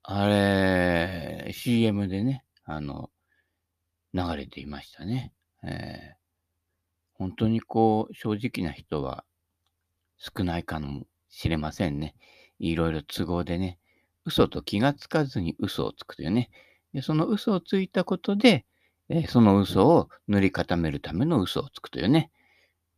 あれ、CM でね、あの、流れていましたね、えー、本当にこう正直な人は少ないかもしれませんね。いろいろ都合でね、嘘と気がつかずに嘘をつくというね。でその嘘をついたことでえ、その嘘を塗り固めるための嘘をつくというね